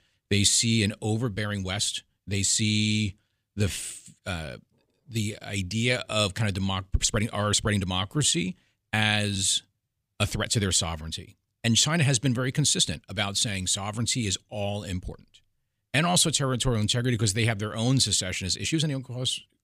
They see an overbearing West. They see the uh, the idea of kind of demo- spreading or spreading democracy as a threat to their sovereignty. And China has been very consistent about saying sovereignty is all important. And also territorial integrity, because they have their own secessionist issues, and they, of